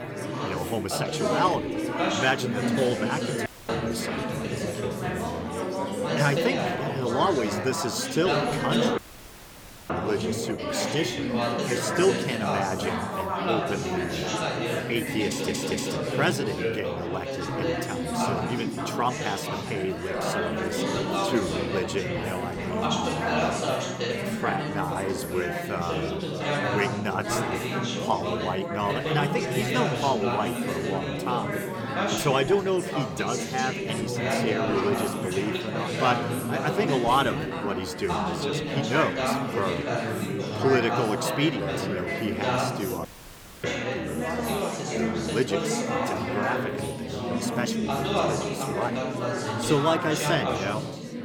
you know, homosexuality. Imagine the toll that can take on your psyche as a kid. You know what I mean? And I think, in a lot of ways, this is still a country religious superstition. I still can't imagine an openly atheistic president gang elected anytime soon even Trump has to pay lip service to religion you know what I mean and uh fraternize with uh wing nuts like Paula white and all that and I think he's known Paula White for a long time and so I don't know if he does have any sincere religious belief or not but I, I think a lot of what he's doing is just he knows for political expedients, you know, he has to uh placate the uh the religious demographic out there, especially the religious right. So like I said, you know,